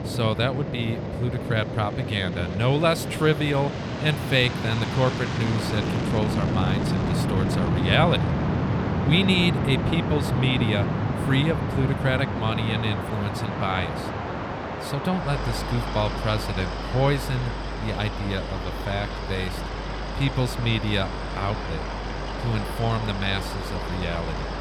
So that would be plutocrat propaganda, no less trivial and fake than the corporate news that controls our minds and distorts our reality. We need a people's media free of plutocratic money and influence and bias. So, don't let this goofball president poison the idea of a fact based people's media outlet to inform the masses of reality.